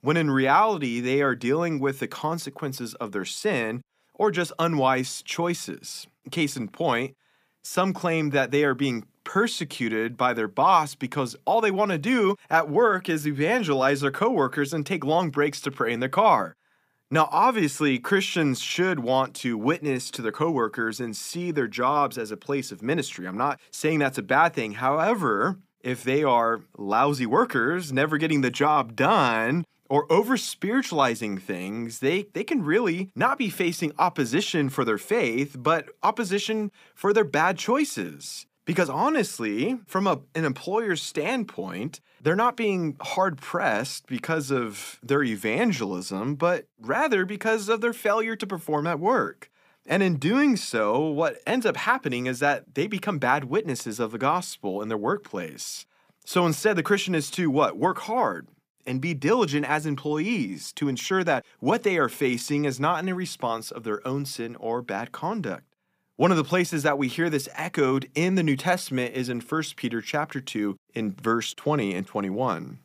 when in reality they are dealing with the consequences of their sin or just unwise choices. Case in point, some claim that they are being persecuted. Persecuted by their boss because all they want to do at work is evangelize their co workers and take long breaks to pray in their car. Now, obviously, Christians should want to witness to their co workers and see their jobs as a place of ministry. I'm not saying that's a bad thing. However, if they are lousy workers, never getting the job done or over spiritualizing things, they, they can really not be facing opposition for their faith, but opposition for their bad choices. Because honestly, from a, an employer's standpoint, they're not being hard pressed because of their evangelism, but rather because of their failure to perform at work. And in doing so, what ends up happening is that they become bad witnesses of the gospel in their workplace. So instead, the Christian is to what work hard and be diligent as employees to ensure that what they are facing is not in a response of their own sin or bad conduct. One of the places that we hear this echoed in the New Testament is in 1 Peter chapter 2 in verse 20 and 21.